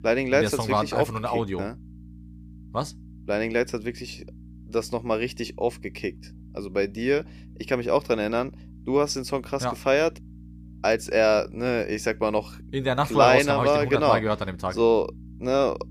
Lights und der Song war Lights hat wirklich, einfach nur ein Audio. Ne? Was? Lightning Lights hat wirklich das nochmal richtig aufgekickt. Also bei dir, ich kann mich auch dran erinnern, du hast den Song krass ja. gefeiert. Als er, ne, ich sag mal noch. In der Nacht habe ich noch genau. gehört an dem Tag. So, ne,